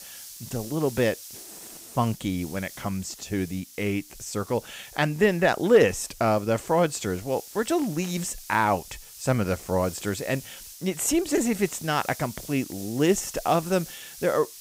it's a little bit. Funky when it comes to the eighth circle. And then that list of the fraudsters. Well, Virgil leaves out some of the fraudsters and. It seems as if it's not a complete list of them. There are